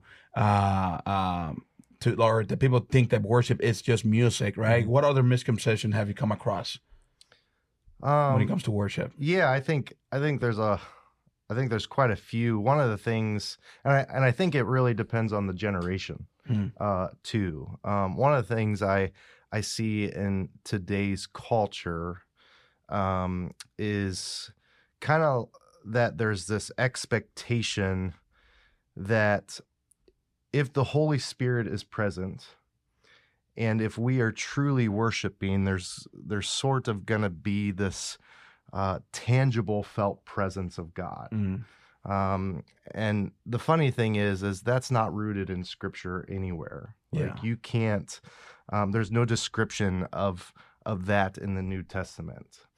to Lord. That people think that worship is just music, right? Mm-hmm. What other misconception have you come across? When it um, comes to worship, yeah, I think I think there's a, I think there's quite a few. One of the things, and I and I think it really depends on the generation, mm-hmm. uh, too. Um, one of the things I I see in today's culture um, is kind of that there's this expectation that if the Holy Spirit is present. And if we are truly worshiping, there's there's sort of gonna be this uh, tangible, felt presence of God. Mm-hmm. Um, and the funny thing is, is that's not rooted in Scripture anywhere. Yeah. Like you can't, um, there's no description of of that in the New Testament.